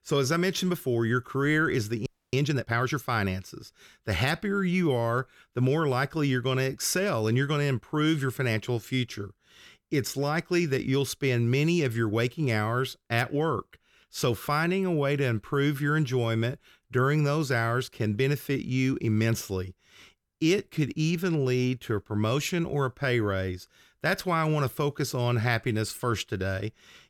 So, as I mentioned before, your career is the engine that powers your finances. The happier you are, the more likely you're gonna excel and you're gonna improve your financial future. It's likely that you'll spend many of your waking hours at work. So, finding a way to improve your enjoyment during those hours can benefit you immensely. It could even lead to a promotion or a pay raise. That's why I want to focus on happiness first today.